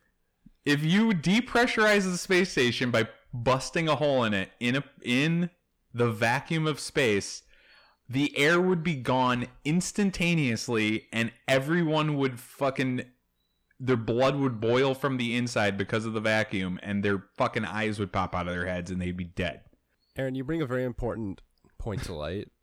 If you depressurize the space station by busting a hole in it in a, in the vacuum of space, the air would be gone instantaneously and everyone would fucking their blood would boil from the inside because of the vacuum and their fucking eyes would pop out of their heads and they'd be dead. Aaron, you bring a very important point to light.